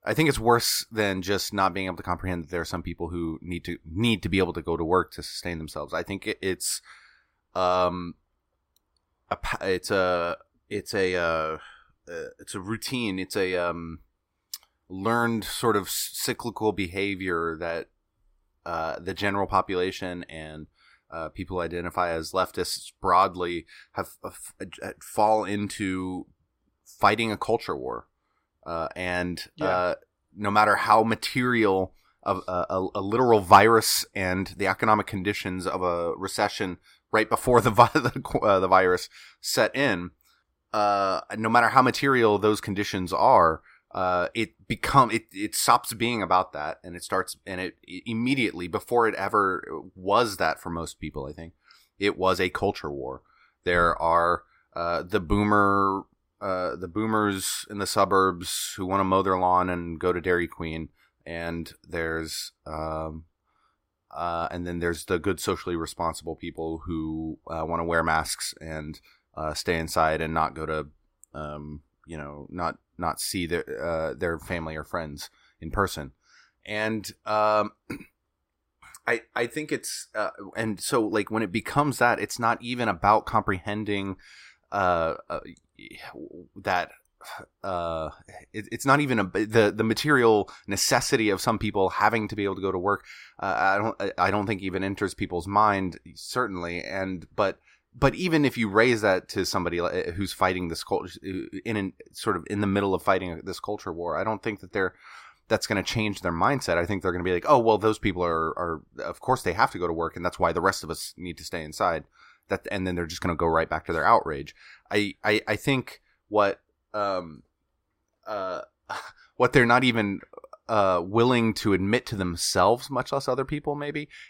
I think it's worse than just not being able to comprehend that there are some people who need to need to be able to go to work to sustain themselves. I think it's um, a, it's a, it's, a uh, it's a routine. It's a um, learned sort of cyclical behavior that uh, the general population and uh, people who identify as leftists broadly have a, a, a fall into fighting a culture war. Uh, and uh, yeah. no matter how material of uh, a, a literal virus and the economic conditions of a recession right before the vi- the, uh, the virus set in uh no matter how material those conditions are uh it become it it stops being about that and it starts and it, it immediately before it ever was that for most people I think it was a culture war there are uh the boomer, uh, the boomers in the suburbs who want to mow their lawn and go to Dairy Queen, and there's um, uh, and then there's the good socially responsible people who uh, want to wear masks and uh, stay inside and not go to um, you know, not not see their uh their family or friends in person, and um, I I think it's uh, and so like when it becomes that, it's not even about comprehending, uh. uh that uh, it, it's not even a, the the material necessity of some people having to be able to go to work. Uh, I don't I don't think even enters people's mind certainly. And but but even if you raise that to somebody who's fighting this culture in an, sort of in the middle of fighting this culture war, I don't think that they're that's going to change their mindset. I think they're going to be like, oh well, those people are are of course they have to go to work, and that's why the rest of us need to stay inside. That and then they're just going to go right back to their outrage. I I think what um uh what they're not even uh willing to admit to themselves much less other people maybe